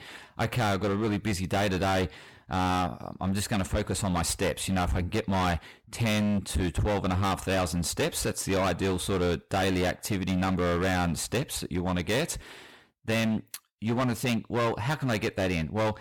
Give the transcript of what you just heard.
okay. I've got a really busy day today. Uh, I'm just going to focus on my steps. You know, if I can get my ten to twelve and a half thousand steps, that's the ideal sort of daily activity number around steps that you want to get. Then you want to think well how can i get that in well